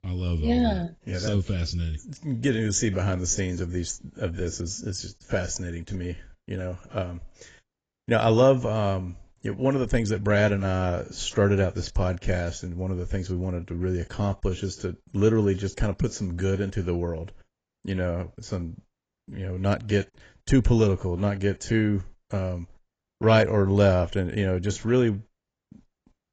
I love yeah. that. So yeah, so fascinating. Getting to see behind the scenes of these of this is, is just fascinating to me. You know, um, you know, I love um, you know, one of the things that Brad and I started out this podcast, and one of the things we wanted to really accomplish is to literally just kind of put some good into the world. You know, some you know not get too political, not get too um, right or left, and you know, just really